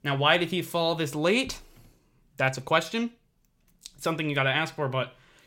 Now, why did he fall this late? That's a question. Something you got to ask for, but